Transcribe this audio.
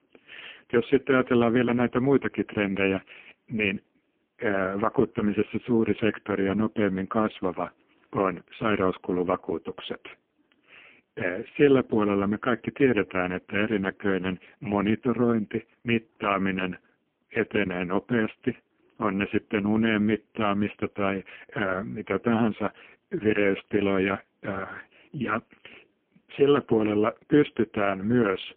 Et jos sitten ajatellaan vielä näitä muitakin trendejä, niin vakuuttamisessa suuri sektori ja nopeammin kasvava on sairauskuluvakuutukset. Sillä puolella me kaikki tiedetään, että erinäköinen monitorointi, mittaaminen etenee nopeasti. On ne sitten unen mittaamista tai ää, mitä tahansa vireystiloja. Ää, ja sillä puolella pystytään myös